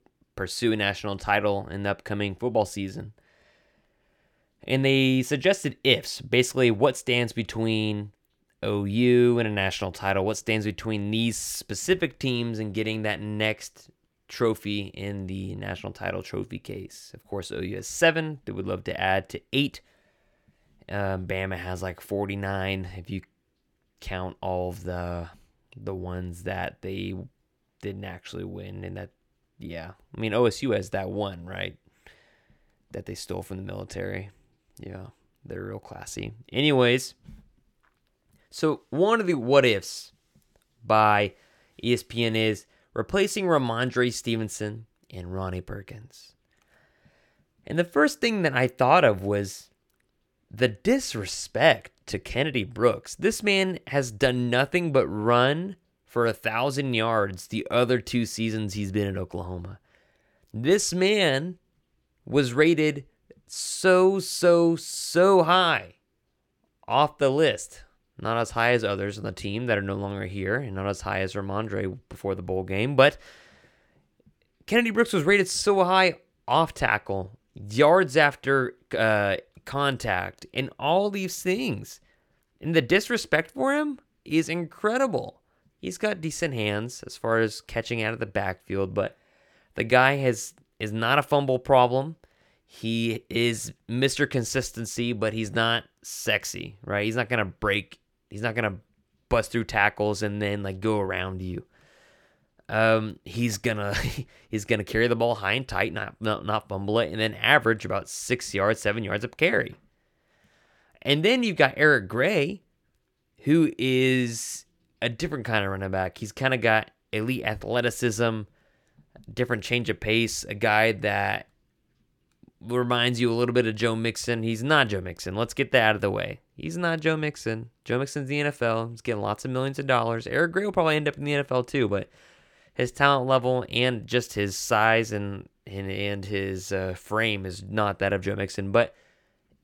pursue a national title in the upcoming football season, and they suggested ifs. Basically, what stands between OU and a national title? What stands between these specific teams and getting that next trophy in the national title trophy case? Of course, OU has seven. They would love to add to eight. Uh, Bama has like forty nine, if you count all of the the ones that they. Didn't actually win, and that, yeah. I mean, OSU has that one, right? That they stole from the military. Yeah, they're real classy. Anyways, so one of the what ifs by ESPN is replacing Ramondre Stevenson and Ronnie Perkins. And the first thing that I thought of was the disrespect to Kennedy Brooks. This man has done nothing but run. For a thousand yards, the other two seasons he's been at Oklahoma. This man was rated so, so, so high off the list. Not as high as others on the team that are no longer here, and not as high as Ramondre before the bowl game. But Kennedy Brooks was rated so high off tackle, yards after uh, contact, and all these things. And the disrespect for him is incredible. He's got decent hands as far as catching out of the backfield, but the guy has is not a fumble problem. He is Mister Consistency, but he's not sexy, right? He's not gonna break. He's not gonna bust through tackles and then like go around you. Um, he's gonna he's gonna carry the ball high and tight, not not, not fumble it, and then average about six yards, seven yards of carry. And then you've got Eric Gray, who is. A different kind of running back. He's kind of got elite athleticism, different change of pace, a guy that reminds you a little bit of Joe Mixon. He's not Joe Mixon. Let's get that out of the way. He's not Joe Mixon. Joe Mixon's in the NFL. He's getting lots of millions of dollars. Eric Gray will probably end up in the NFL too, but his talent level and just his size and and, and his uh, frame is not that of Joe Mixon. But